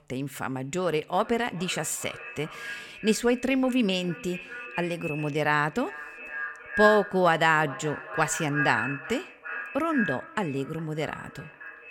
in fa maggiore, opera 17, nei suoi tre movimenti: Allegro moderato, Poco adagio quasi andante, rondò Allegro Moderato,